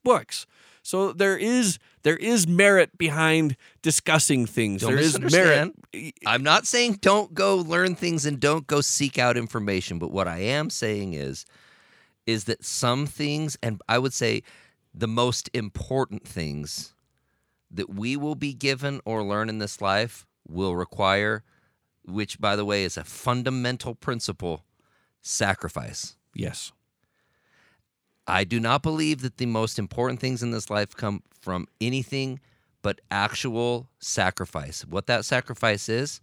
books so there is there is merit behind discussing things don't there is merit i'm not saying don't go learn things and don't go seek out information but what i am saying is is that some things and i would say the most important things that we will be given or learn in this life Will require, which by the way is a fundamental principle, sacrifice. Yes. I do not believe that the most important things in this life come from anything but actual sacrifice. What that sacrifice is,